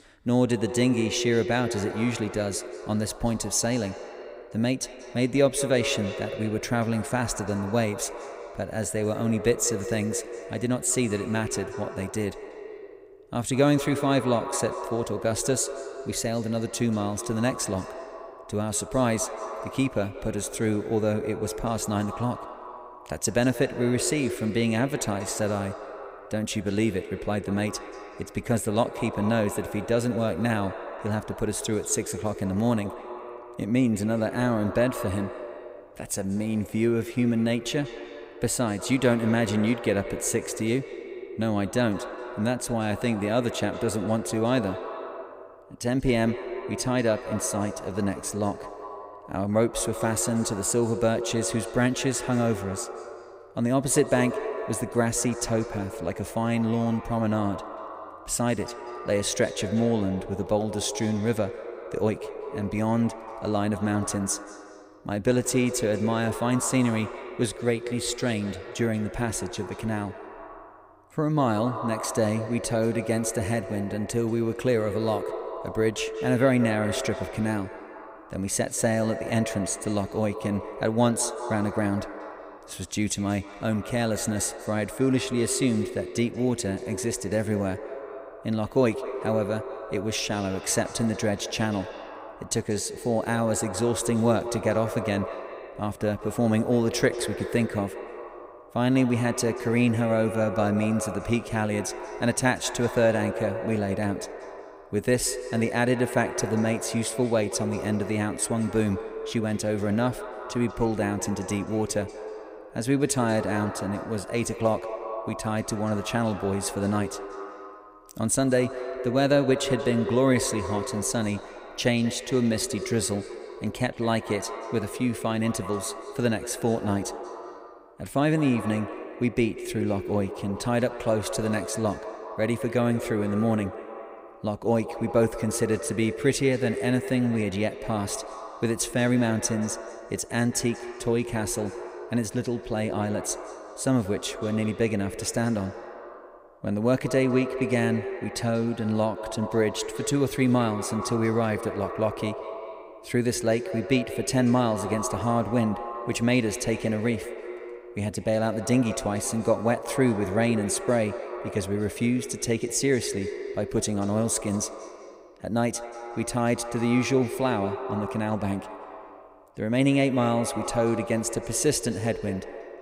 nor did the dinghy sheer about as it usually does on this point of sailing. The mate made the observation that we were travelling faster than the waves, but as they were only bits of things, I did not see that it mattered what they did. After going through five locks at Fort Augustus, we sailed another two miles to the next lock. To our surprise, the keeper put us through although it was past nine o'clock. That's a benefit we receive from being advertised, said I. "Don't you believe it," replied the mate. "It's because the lock keeper knows that if he doesn't work now, he'll have to put us through at 6 o'clock in the morning. It means another hour in bed for him." "That's a mean view of human nature. Besides, you don't imagine you'd get up at 6, do you?" "No, I don't. And that's why I think the other chap doesn't want to either." At 10 p.m. we tied up in sight of the next lock. Our ropes were fastened to the silver birches whose branches hung over us. On the opposite bank was the grassy towpath, like a fine lawn promenade. Beside it lay a stretch of moorland with a boulder strewn river, the Oik, and beyond a line of mountains. My ability to admire fine scenery was greatly strained during the passage of the canal. For a mile next day, we towed against a headwind until we were clear of a lock, a bridge, and a very narrow strip of canal. Then we set sail at the entrance to Loch Oik and at once ran aground. This was due to my own carelessness, for I had foolishly assumed that deep water existed everywhere. In Loch Oik, however, it was shallow except in the dredge channel. It took us four hours exhausting work to get off again, after performing all the tricks we could think of. Finally we had to careen her over by means of the peak halyards, and attached to a third anchor we laid out. With this, and the added effect of the mate's useful weight on the end of the outswung boom, she went over enough to be pulled out into deep water. As we were tired out, and it was eight o'clock, we tied to one of the channel boys for the night on Sunday. The weather, which had been gloriously hot and sunny, changed to a misty drizzle and kept like it with a few fine intervals for the next fortnight at five in the evening. We beat through Loch Oik and tied up close to the next lock, ready for going through in the morning. Loch Oik we both considered to be prettier than anything we had yet passed with its fairy mountains, its antique toy castle and its little play islets some of which were nearly big enough to stand on when the workaday week began we towed and locked and bridged for two or three miles until we arrived at loch Lockie. through this lake we beat for ten miles against a hard wind which made us take in a reef we had to bail out the dinghy twice and got wet through with rain and spray because we refused to take it seriously by putting on oilskins at night we tied to the usual flour on the canal bank the remaining eight miles we towed against a persistent headwind,